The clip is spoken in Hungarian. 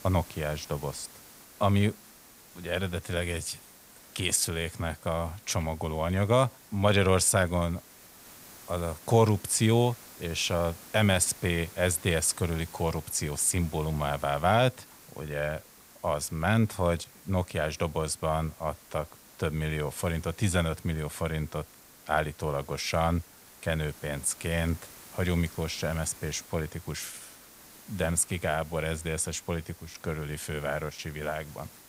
a nokia dobozt, ami ugye eredetileg egy készüléknek a csomagoló anyaga. Magyarországon az a korrupció és a MSP sds körüli korrupció szimbólumává vált, ugye az ment, hogy nokia dobozban adtak több millió forintot, 15 millió forintot állítólagosan kenőpénzként Hagyó Miklós mszp és politikus Demszki Gábor SZDSZ-es politikus körüli fővárosi világban.